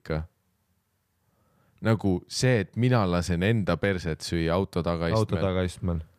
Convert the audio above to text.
. nagu see , et mina lasen enda perset süüa auto taga ist- . auto tagaistmel